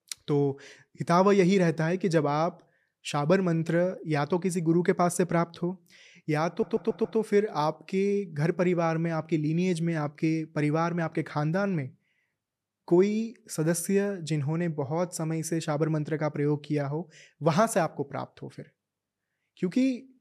तो किताब यही रहता है कि जब आप शाबर मंत्र या तो किसी गुरु के पास से प्राप्त हो या तो फिर आपके घर परिवार में आपके लिनिएज में आपके परिवार में आपके खानदान में कोई सदस्य जिन्होंने बहुत समय से शाबर मंत्र का प्रयोग किया हो वहां से आपको प्राप्त हो फिर क्योंकि